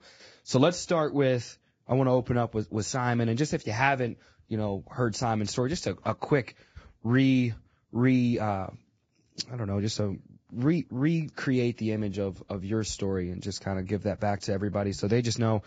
So let's start with I want to open up with with Simon and just if you haven't you know heard Simon's story, just a, a quick re re uh I don't know just a. So, Re recreate the image of of your story and just kind of give that back to everybody, so they just know